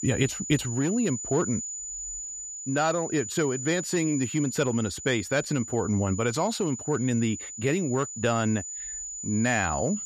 yeah it's it's really important not only so advancing the human settlement of space, that's an important one. But it's also important in the getting work done now